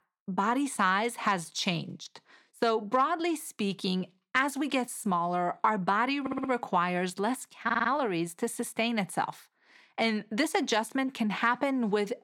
body size has changed. So, broadly speaking, as we get smaller, our body requires less calories to sustain itself. And this adjustment can happen with